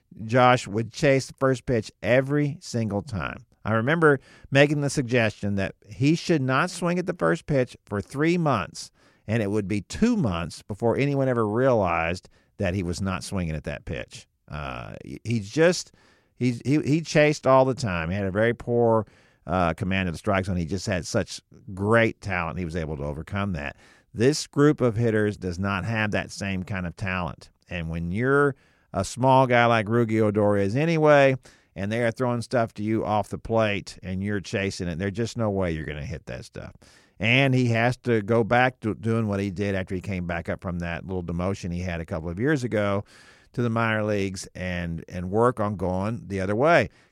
Josh would chase the first pitch every single time. I remember making the suggestion that he should not swing at the first pitch for three months. And it would be two months before anyone ever realized that he was not swinging at that pitch. Uh, he's just—he—he he chased all the time. He had a very poor uh, command of the strikes, and he just had such great talent. He was able to overcome that. This group of hitters does not have that same kind of talent. And when you're a small guy like Ruggiero is anyway, and they are throwing stuff to you off the plate, and you're chasing it, there's just no way you're going to hit that stuff. And he has to go back to doing what he did after he came back up from that little demotion he had a couple of years ago to the minor leagues and, and work on going the other way.